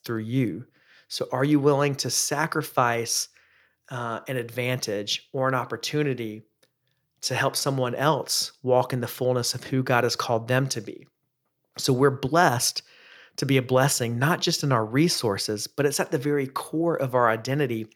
through you. So, are you willing to sacrifice uh, an advantage or an opportunity to help someone else walk in the fullness of who God has called them to be? So, we're blessed to be a blessing, not just in our resources, but it's at the very core of our identity